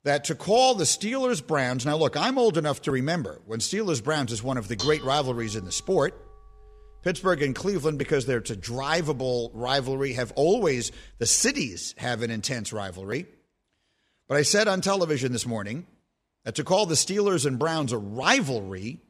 that to call the Steelers Browns. Now, look, I'm old enough to remember when Steelers Browns is one of the great rivalries in the sport. Pittsburgh and Cleveland, because they're to drivable rivalry, have always the cities have an intense rivalry. But I said on television this morning that to call the Steelers and Browns a rivalry